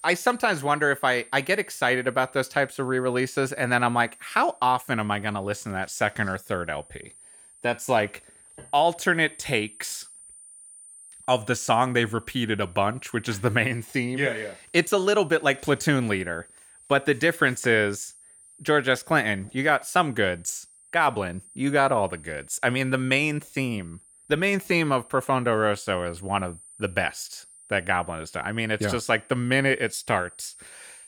I sometimes wonder if I... I get excited about those types of re-releases and then I'm like, how often am I going to listen to that second or third LP that's like alternate takes of the song they've repeated a bunch, which is the main theme. Yeah, yeah. It's a little bit like Platoon Leader, but the difference is George S. Clinton, you got some goods. Goblin, you got all the goods. I mean, the main theme... The main theme of Profondo Rosso is one of the best that Goblin has done. I mean, it's yeah. just like the minute it starts,